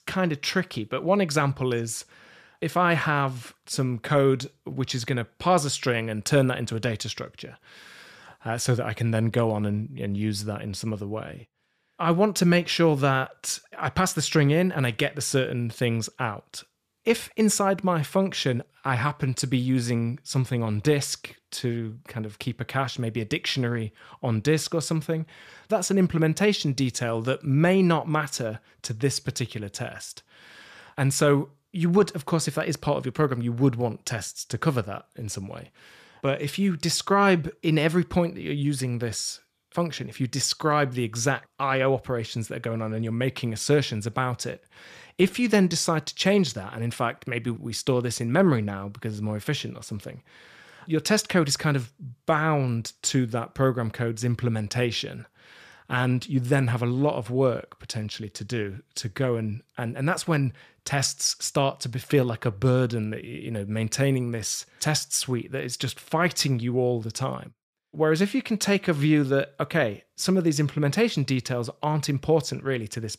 kind of tricky. But one example is if I have some code which is gonna parse a string and turn that into a data structure. Uh, so, that I can then go on and, and use that in some other way. I want to make sure that I pass the string in and I get the certain things out. If inside my function I happen to be using something on disk to kind of keep a cache, maybe a dictionary on disk or something, that's an implementation detail that may not matter to this particular test. And so, you would, of course, if that is part of your program, you would want tests to cover that in some way but if you describe in every point that you're using this function if you describe the exact io operations that are going on and you're making assertions about it if you then decide to change that and in fact maybe we store this in memory now because it's more efficient or something your test code is kind of bound to that program code's implementation and you then have a lot of work potentially to do to go and and and that's when tests start to feel like a burden you know maintaining this test suite that is just fighting you all the time whereas if you can take a view that okay some of these implementation details aren't important really to this